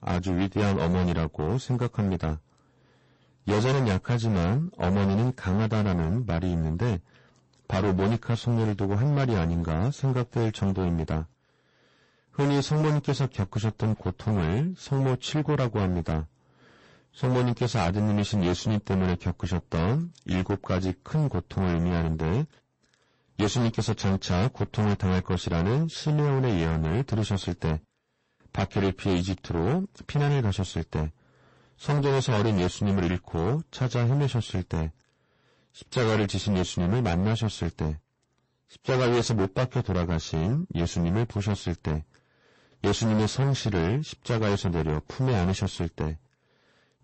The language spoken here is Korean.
아주 위대한 어머니라고 생각합니다. 여자는 약하지만 어머니는 강하다라는 말이 있는데 바로 모니카 성녀를 두고 한 말이 아닌가 생각될 정도입니다. 흔히 성모님께서 겪으셨던 고통을 성모 칠고라고 합니다. 성모님께서 아드님이신 예수님 때문에 겪으셨던 일곱 가지 큰 고통을 의미하는데 예수님께서 장차 고통을 당할 것이라는 심해온의 예언을 들으셨을 때 박해를 피해 이집트로 피난을 가셨을 때 성전에서 어린 예수님을 잃고 찾아 헤매셨을 때 십자가를 지신 예수님을 만나셨을 때 십자가 위에서 못 박혀 돌아가신 예수님을 보셨을 때 예수님의 성실을 십자가에서 내려 품에 안으셨을 때